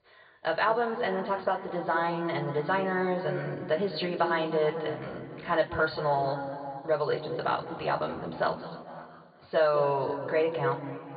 of albums and then talks about the design and the designers and the history behind it and kind of personal revelations about the album themselves so great account